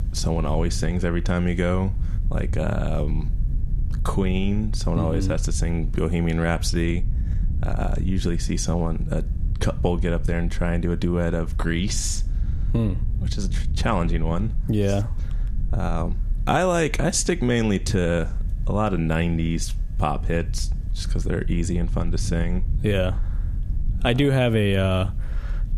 someone always sings every time you go. Like um, Queen, someone mm-hmm. always has to sing Bohemian Rhapsody. Uh usually see someone, a couple get up there and try and do a duet of Grease, hmm. which is a tr- challenging one. Yeah. Just, um, I like, I stick mainly to a lot of 90s pop hits just because they're easy and fun to sing. Yeah. I do have a uh,